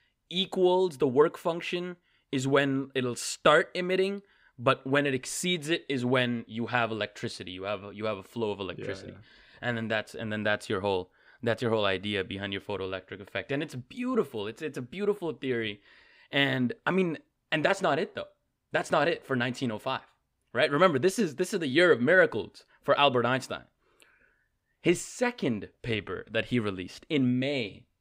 equals the work function is when it'll start emitting but when it exceeds it is when you have electricity you have a, you have a flow of electricity yeah, yeah. and then, that's, and then that's, your whole, that's your whole idea behind your photoelectric effect and it's beautiful it's, it's a beautiful theory and i mean and that's not it though that's not it for 1905 right remember this is this is the year of miracles for albert einstein his second paper that he released in may